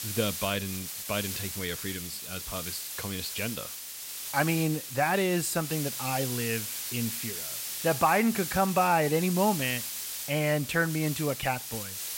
uh, the Biden Biden taking away your freedoms as part of his communist agenda i mean that is something that i live in fear of that biden could come by at any moment and turn me into a cat boy